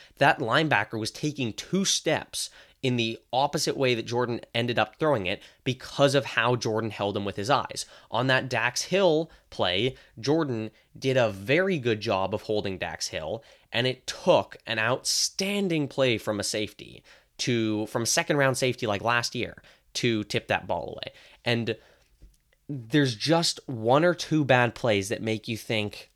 that linebacker was taking two steps in the opposite way that Jordan ended up throwing it because of how Jordan held him with his eyes. On that Dax Hill play, Jordan did a very good job of holding Dax Hill and it took an outstanding play from a safety to from second round safety like last year to tip that ball away. And there's just one or two bad plays that make you think